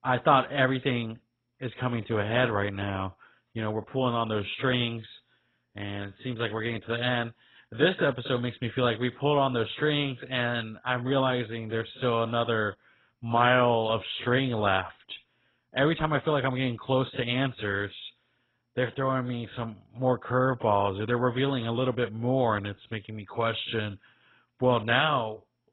I thought everything is coming to a head right now. You know, we're pulling on those strings and it seems like we're getting to the end. This episode makes me feel like we pulled on those strings and I'm realizing there's still another mile of string left. Every time I feel like I'm getting close to answers, they're throwing me some more curveballs or they're revealing a little bit more and it's making me question well, now